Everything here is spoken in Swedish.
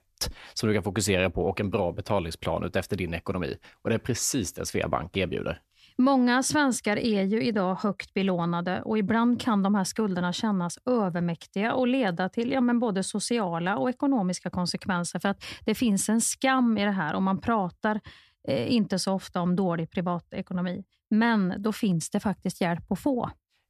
som du kan fokusera på och en bra betalningsplan efter din ekonomi. Och Det är precis det Svea erbjuder. Många svenskar är ju idag högt belånade och ibland kan de här skulderna kännas övermäktiga och leda till ja, men både sociala och ekonomiska konsekvenser. För att Det finns en skam i det här om man pratar eh, inte så ofta om dålig privatekonomi, men då finns det faktiskt hjälp att få.